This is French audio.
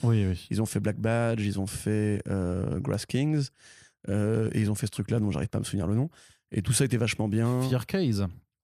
Oui, oui. Ils ont fait Black Badge, ils ont fait euh, Grass Kings, euh, et ils ont fait ce truc-là dont j'arrive pas à me souvenir le nom. Et tout ça était vachement bien. Fire Case.